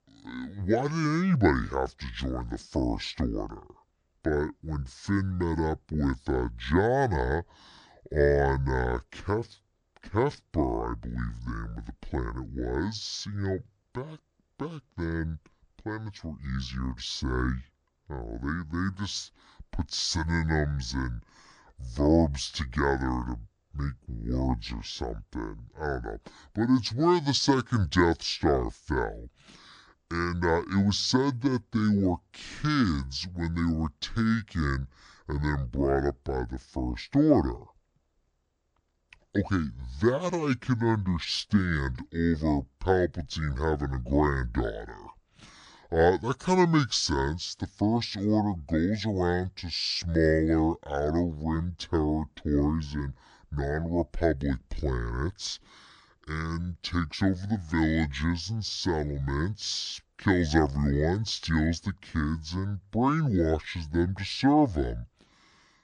why did anybody have to join the first order? But when Finn met up with uh, Jannah on uh, Kef Kefbur, I believe the name of the planet was. You know, back back then, planets were easier to say. Oh, they, they just put synonyms and verbs together to make words or something. I don't know. But it's where the second Death Star fell. And uh, it was said that they were kids when they were taken and then brought up by the First Order. Okay, that I can understand over Palpatine having a granddaughter. Uh, that kind of makes sense. The First Order goes around to smaller outer rim territories and non republic planets and takes over the villages and settlements, kills everyone, steals the kids, and brainwashes them to serve them